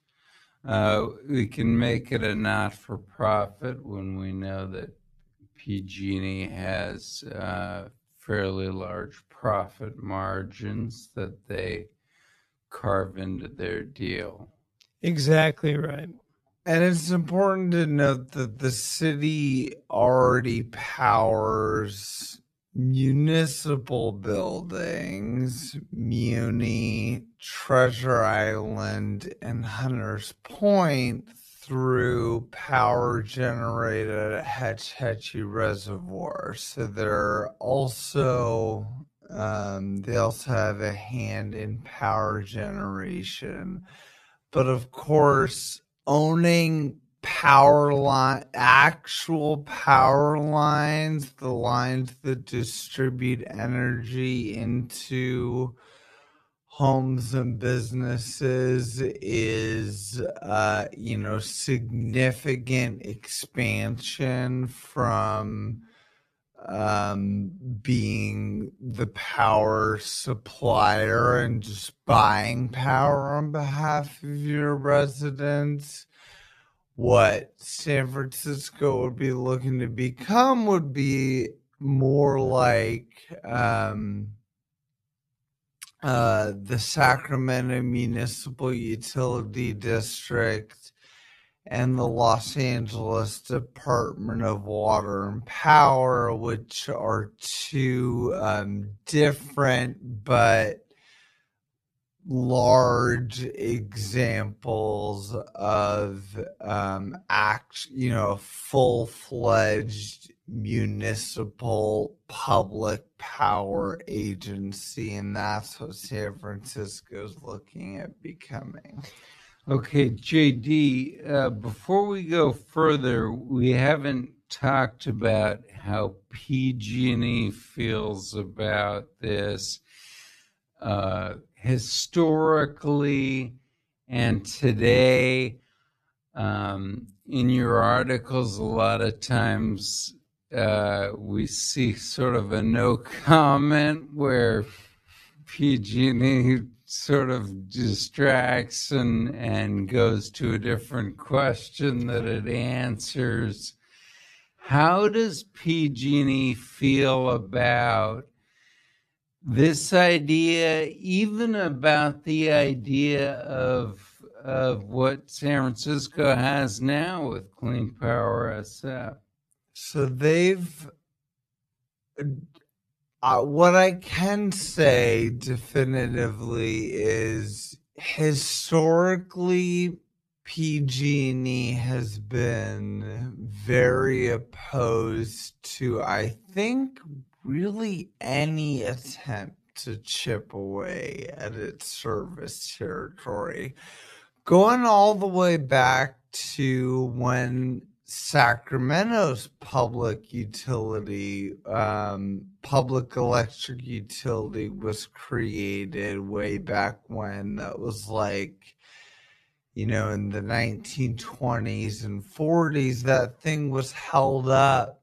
Uh, we can make it a not for profit when we know that PG&E has uh, fairly large profit margins that they carve into their deal. Exactly right. And it's important to note that the city already powers municipal buildings, Muni, Treasure Island, and Hunter's Point through power generated at Hetch Hetchy Reservoir. So they're also, um, they also have a hand in power generation. But of course, owning power line actual power lines, the lines that distribute energy into homes and businesses, is uh, you know, significant expansion from um being the power supplier and just buying power on behalf of your residents what san francisco would be looking to become would be more like um uh, the sacramento municipal utility district and the los angeles department of water and power which are two um different but Large examples of um, act, you know, full fledged municipal public power agency, and that's what San Francisco is looking at becoming. Okay, JD. Uh, before we go further, we haven't talked about how PG&E feels about this uh, historically and today. Um, in your articles, a lot of times uh, we see sort of a no comment where PG&E sort of distracts and and goes to a different question that it answers. How does PG&E feel about? this idea even about the idea of, of what san francisco has now with clean power sf so they've uh, what i can say definitively is historically pg&e has been very opposed to i think really any attempt to chip away at its service territory going all the way back to when sacramento's public utility um, public electric utility was created way back when that was like you know in the 1920s and 40s that thing was held up